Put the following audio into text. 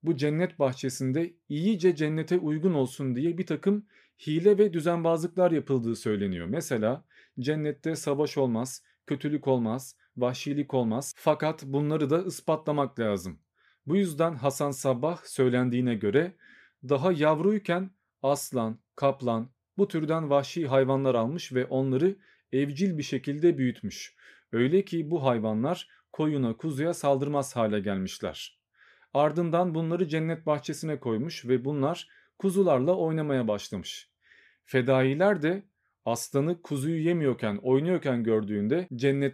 bu cennet bahçesinde iyice cennete uygun olsun diye bir takım hile ve düzenbazlıklar yapıldığı söyleniyor. Mesela cennette savaş olmaz, kötülük olmaz, vahşilik olmaz fakat bunları da ispatlamak lazım. Bu yüzden Hasan Sabah söylendiğine göre daha yavruyken aslan, kaplan bu türden vahşi hayvanlar almış ve onları evcil bir şekilde büyütmüş. Öyle ki bu hayvanlar koyuna, kuzuya saldırmaz hale gelmişler. Ardından bunları cennet bahçesine koymuş ve bunlar kuzularla oynamaya başlamış. Fedailer de Aslanı, kuzuyu yemiyorken, oynuyorken gördüğünde